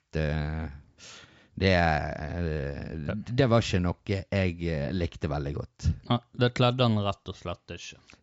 uh, det, uh, det, det var ikke noe jeg uh, likte veldig godt. Nei, ja, da kledde han rett og slett ikke.